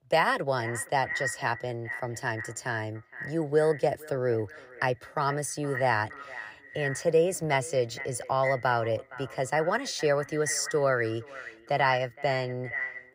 bad ones that just happen from time to time. You will get through, I promise you that. And today's message is all about it because I want to share with you a story that I have been